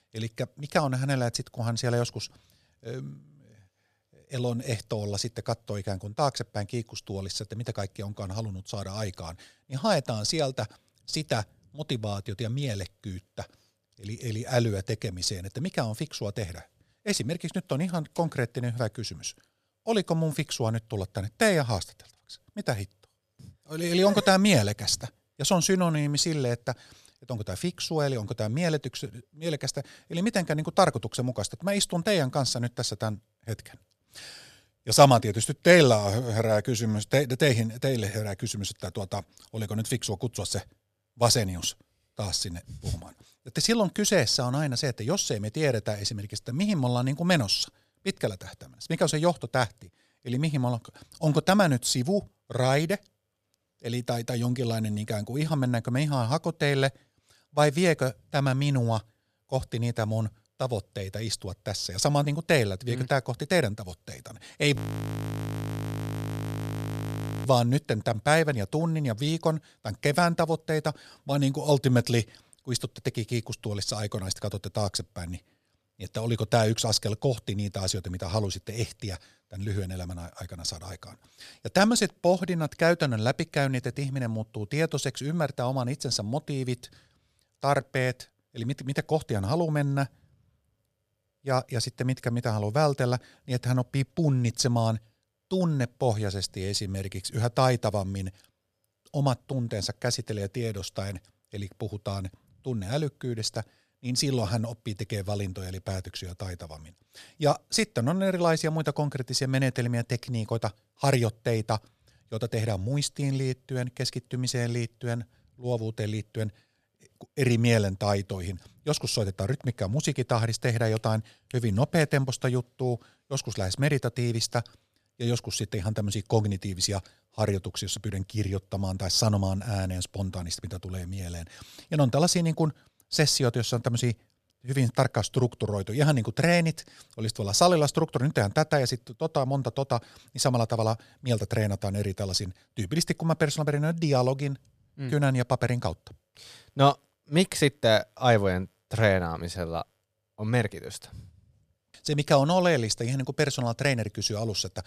mikä on hänellä, että sitten kun hän siellä joskus... Ö, elon ehtoolla sitten katsoo ikään kuin taaksepäin kiikkustuolissa, että mitä kaikki onkaan halunnut saada aikaan, niin haetaan sieltä sitä motivaatiota ja mielekkyyttä, eli, eli, älyä tekemiseen, että mikä on fiksua tehdä. Esimerkiksi nyt on ihan konkreettinen hyvä kysymys. Oliko mun fiksua nyt tulla tänne teidän haastateltavaksi? Mitä hittoa? Eli, eli, onko tämä mielekästä? Ja se on synonyymi sille, että, että onko tämä fiksua, eli onko tämä mielekästä, eli mitenkään niin kuin, tarkoituksenmukaista, että mä istun teidän kanssa nyt tässä tämän hetken. Ja sama tietysti teillä on herää kysymys, te, teihin, teille herää kysymys, että tuota, oliko nyt fiksua kutsua se vasenius taas sinne puhumaan. Että silloin kyseessä on aina se, että jos ei me tiedetä esimerkiksi, että mihin me ollaan menossa pitkällä tähtäimellä, mikä on se johtotähti, eli mihin me ollaan, onko tämä nyt sivu, raide, eli tai, tai, jonkinlainen ikään kuin ihan mennäänkö me ihan hakoteille, vai viekö tämä minua kohti niitä mun tavoitteita istua tässä. Ja samaan niin kuin teillä, että viekö mm. tämä kohti teidän tavoitteitaan. Ei vaan nyt tämän päivän ja tunnin ja viikon tai tämän kevään tavoitteita, vaan niin kuin ultimately, kun istutte teki kiikustuolissa aikoinaan ja sitten katsotte taaksepäin, niin että oliko tämä yksi askel kohti niitä asioita, mitä halusitte ehtiä tämän lyhyen elämän aikana saada aikaan. Ja tämmöiset pohdinnat, käytännön läpikäynnit, että ihminen muuttuu tietoiseksi, ymmärtää oman itsensä motiivit, tarpeet, eli mit, mitä kohtia haluaa mennä. Ja, ja sitten mitkä mitä haluaa vältellä, niin että hän oppii punnitsemaan tunnepohjaisesti esimerkiksi yhä taitavammin omat tunteensa käsittelee tiedostaen, eli puhutaan tunneälykkyydestä, niin silloin hän oppii tekemään valintoja eli päätöksiä taitavammin. Ja sitten on erilaisia muita konkreettisia menetelmiä, tekniikoita, harjoitteita, joita tehdään muistiin liittyen, keskittymiseen liittyen, luovuuteen liittyen eri mielen taitoihin. Joskus soitetaan rytmikkää musiikkitahdista tehdään jotain hyvin nopeatempoista juttua, joskus lähes meditatiivista ja joskus sitten ihan tämmöisiä kognitiivisia harjoituksia, jossa pyydän kirjoittamaan tai sanomaan ääneen spontaanisti, mitä tulee mieleen. Ja ne on tällaisia niin kuin, sessioita, joissa on tämmöisiä hyvin tarkka strukturoitu, Ihan niin kuin treenit, olisi tuolla salilla struktuuri, nyt tehdään tätä ja sitten tota monta tota, niin samalla tavalla mieltä treenataan eri tällaisin tyypillisesti kun mä dialogin kynän ja paperin kautta. No miksi sitten aivojen treenaamisella on merkitystä? Se mikä on oleellista, ihan niin kuin personal trainer kysyy alussa, että,